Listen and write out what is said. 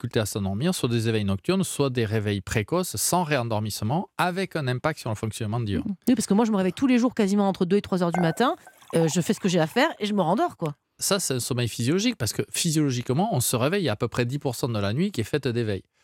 à s'endormir, soit des éveils nocturnes, soit des réveils précoces sans réendormissement, avec un impact sur le fonctionnement du Dieu. Oui, parce que moi, je me réveille tous les jours quasiment entre 2 et 3 heures du matin, euh, je fais ce que j'ai à faire et je me rendors. quoi. Ça, c'est un sommeil physiologique, parce que physiologiquement, on se réveille à peu près 10% de la nuit qui est faite d'éveil.